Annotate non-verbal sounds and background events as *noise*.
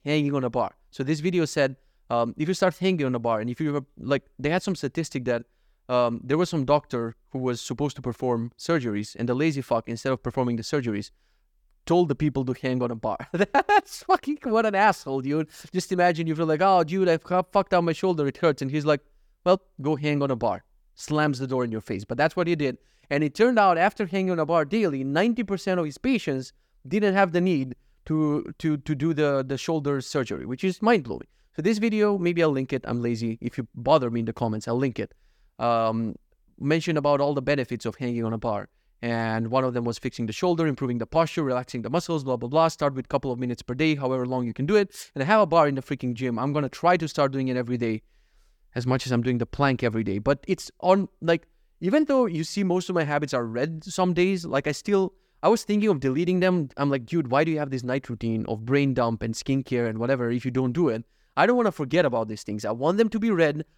hanging on a bar. So this video said um, if you start hanging on a bar, and if you were, like, they had some statistic that um, there was some doctor who was supposed to perform surgeries, and the lazy fuck instead of performing the surgeries told the people to hang on a bar. *laughs* that's fucking, what an asshole, dude. Just imagine you feel like, oh, dude, I have fucked up my shoulder. It hurts. And he's like, well, go hang on a bar. Slams the door in your face. But that's what he did. And it turned out after hanging on a bar daily, 90% of his patients didn't have the need to to, to do the, the shoulder surgery, which is mind-blowing. So this video, maybe I'll link it. I'm lazy. If you bother me in the comments, I'll link it. Um, Mention about all the benefits of hanging on a bar. And one of them was fixing the shoulder, improving the posture, relaxing the muscles, blah, blah, blah. Start with a couple of minutes per day, however long you can do it. And I have a bar in the freaking gym. I'm going to try to start doing it every day as much as I'm doing the plank every day. But it's on, like, even though you see most of my habits are red some days, like, I still, I was thinking of deleting them. I'm like, dude, why do you have this night routine of brain dump and skincare and whatever if you don't do it? I don't want to forget about these things. I want them to be red.